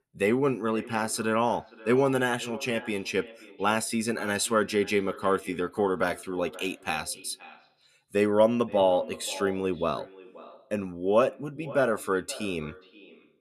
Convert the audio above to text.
they wouldn't really pass it at all. They won the national championship last season, and I swear J.J. McCarthy, their quarterback, threw like eight passes. They run the ball extremely well. And what would be better for a team?